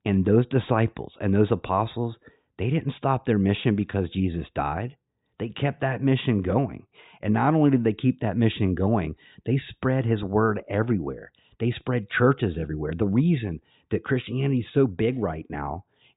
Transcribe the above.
And those disciples and those apostles, they didn't stop their mission because Jesus died. They kept that mission going. And not only did they keep that mission going, they spread his word everywhere they spread churches everywhere the reason that christianity is so big right now